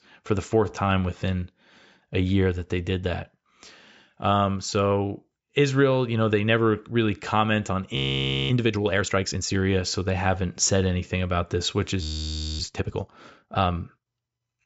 for the fourth time within a year that they did that. Um, so, Israel, you know, they never really comment on individual airstrikes in Syria, so they haven't said anything about this, which is typical. Um,